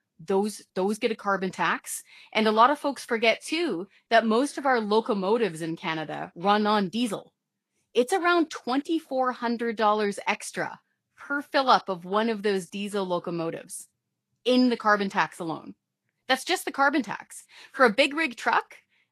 those, those get a carbon tax and a lot of folks forget too that most of our locomotives in canada run on diesel it's around $2400 extra Per fill-up of one of those diesel locomotives in the carbon tax alone. That's just the carbon tax. For a big rig truck,